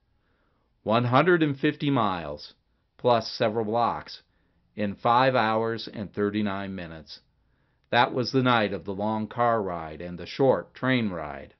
150 miles, plus several blocks, in five hours and 39 minutes. That was the night of the long car ride and the short train ride.